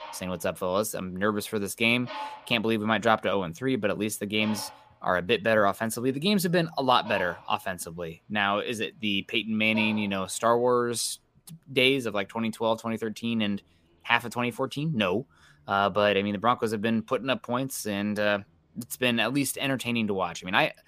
saying, "What's up, Flores?" I'm nervous for this game. Can't believe we might drop to 0 and 3, but at least the games are a bit better offensively. The games have been a lot better offensively. Now, is it the Peyton Manning, you know, Star Wars days of like 2012, 2013, and half of 2014? No, Uh, but I mean, the Broncos have been putting up points, and uh it's been at least entertaining to watch. I mean i